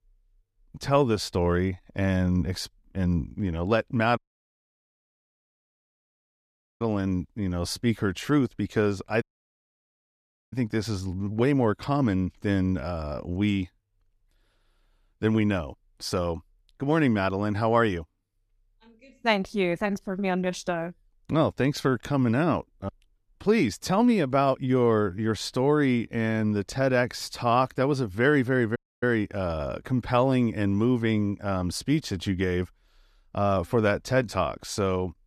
tell this story and and you know let madeline you know speak her truth because i think this is way more common than uh, we than we know so good morning madeline how are you i'm good thank you thanks for being on your show. well thanks for coming out uh, please tell me about your your story and the tedx talk that was a very very very uh, compelling and moving um, speech that you gave uh, for that TED talk. So,